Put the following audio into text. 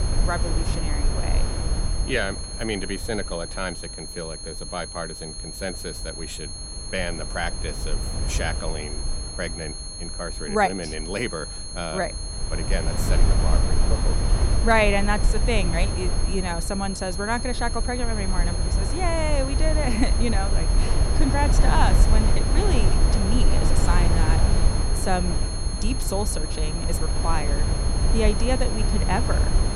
revolutionary way. Yeah. I mean, to be cynical, at times it can feel like there's a bipartisan consensus that we should ban the practice of shackling pregnant, incarcerated right. women in labor. Uh, right. But again, that's setting the bar pretty low. Right, and that's the thing, right? You, you know, someone says we're not going to shackle pregnant women anymore, and everybody says, "Yay, we did it!" You know, like congrats to us. When it really, to me, is a sign that some deep soul searching is required. The idea that we could ever